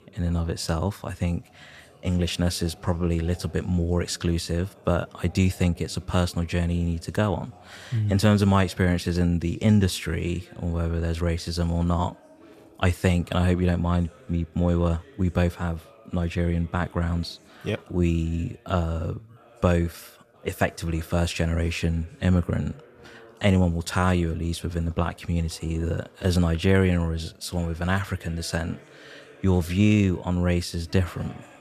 in and of itself. I think Englishness is probably a little bit more exclusive, but I do think it's a personal journey you need to go on. Mm-hmm. In terms of my experiences in the industry, or whether there's racism or not, I think, and I hope you don't mind me, Moiwa, we both have. Nigerian backgrounds. Yep. We are both effectively first generation immigrant. Anyone will tell you, at least within the black community, that as a Nigerian or as someone with an African descent, your view on race is different.